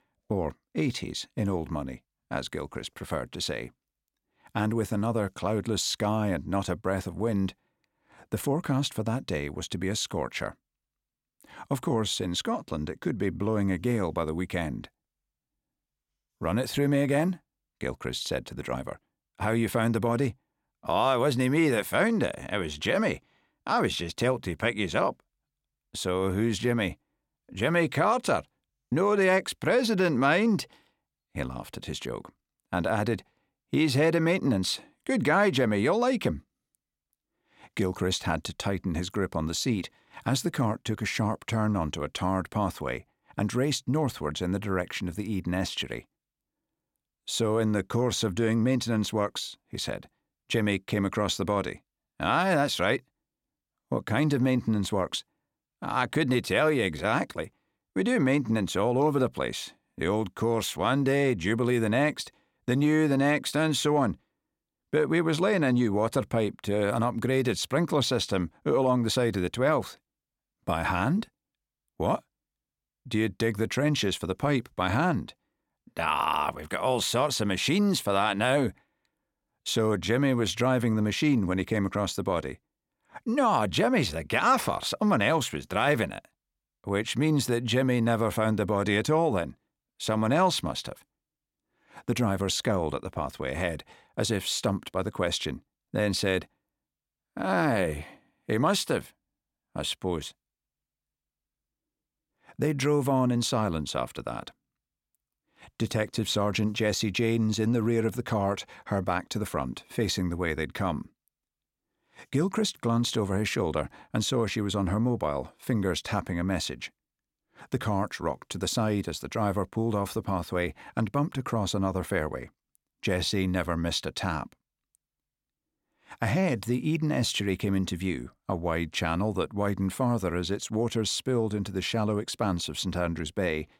or eighties in old money, as Gilchrist preferred to say. And with another cloudless sky and not a breath of wind, the forecast for that day was to be a scorcher. Of course, in Scotland, it could be blowing a gale by the weekend. Run it through me again, Gilchrist said to the driver. How you found the body? Oh, it wasn't me that found it. It was Jimmy. I was just tell to pick his up. So who's Jimmy? Jimmy Carter. Know the ex-president mind? He laughed at his joke and added, He's head of maintenance. Good guy, Jimmy. You'll like him. Gilchrist had to tighten his grip on the seat as the cart took a sharp turn onto a tarred pathway and raced northwards in the direction of the Eden Estuary. "So in the course of doing maintenance works," he said, "Jimmy came across the body." "Ah, that's right. What kind of maintenance works?" "I couldn't tell you exactly. We do maintenance all over the place. The old course one day, Jubilee the next, the new the next and so on." But we was laying a new water pipe to an upgraded sprinkler system out along the side of the twelfth, by hand. What? Do you dig the trenches for the pipe by hand? Nah, we've got all sorts of machines for that now. So Jimmy was driving the machine when he came across the body. No, nah, Jimmy's the gaffer. Someone else was driving it, which means that Jimmy never found the body at all. Then someone else must have the driver scowled at the pathway ahead as if stumped by the question then said ay he must have i suppose. they drove on in silence after that detective sergeant Jessie Janes in the rear of the cart her back to the front facing the way they'd come gilchrist glanced over his shoulder and saw she was on her mobile fingers tapping a message. The cart rocked to the side as the driver pulled off the pathway and bumped across another fairway. Jesse never missed a tap. Ahead the Eden Estuary came into view, a wide channel that widened farther as its waters spilled into the shallow expanse of St. Andrew's Bay,